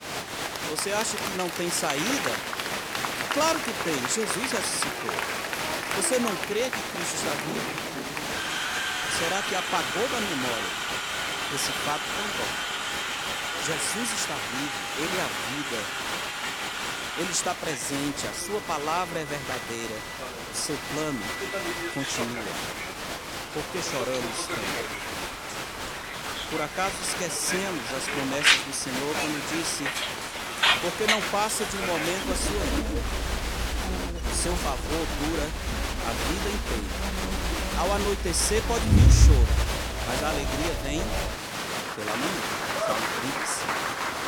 Você acha que não tem saída? Claro que tem, Jesus ressuscitou. Você não crê que Cristo está vivo? Ou será que apagou da memória esse fato tão importante? Jesus está vivo, ele é a vida. Ele está presente, a sua palavra é verdadeira, o seu plano continua. Por que choramos tanto? Por acaso esquecemos as promessas do Senhor quando disse: porque não passa de um momento a sua ira? O seu favor dura a vida inteira. Ao anoitecer, pode vir o choro, mas a alegria vem pela manhã. Salmo 35.